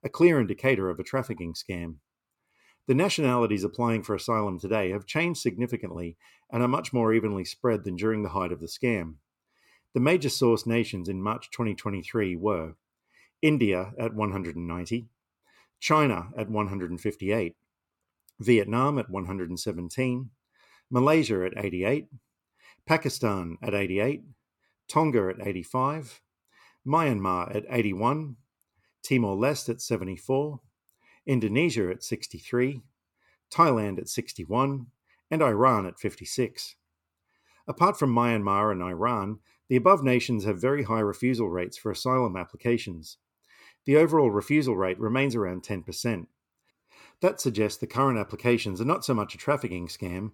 a clear indicator of a trafficking scam. The nationalities applying for asylum today have changed significantly and are much more evenly spread than during the height of the scam. The major source nations in March 2023 were India at 190, China at 158, Vietnam at 117, Malaysia at 88. Pakistan at 88, Tonga at 85, Myanmar at 81, Timor Leste at 74, Indonesia at 63, Thailand at 61, and Iran at 56. Apart from Myanmar and Iran, the above nations have very high refusal rates for asylum applications. The overall refusal rate remains around 10% that suggests the current applications are not so much a trafficking scam